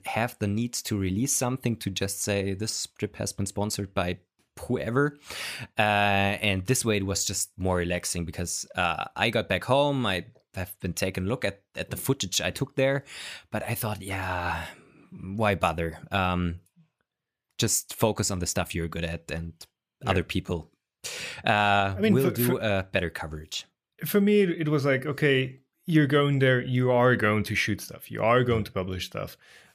have the need to release something to just say this trip has been sponsored by whoever? uh And this way it was just more relaxing because uh I got back home, I have been taking a look at, at the footage I took there, but I thought, yeah, why bother? Um, just focus on the stuff you're good at, and other yeah. people uh, I mean, will do for, a better coverage. For me, it was like, okay, you're going there, you are going to shoot stuff, you are going to publish stuff.